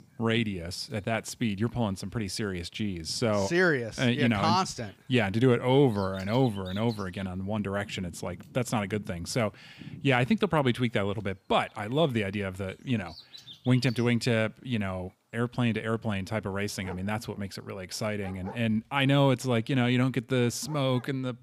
radius at that speed, you're pulling some pretty serious G's. So serious, uh, you yeah, know, constant. And, yeah, and to do it over and over and over again on one direction, it's like that's not a good thing. So, yeah, I think they'll probably tweak that a little bit. But I love the idea of the you know. Wingtip to wingtip, you know, airplane to airplane type of racing. I mean, that's what makes it really exciting. And and I know it's like you know you don't get the smoke and the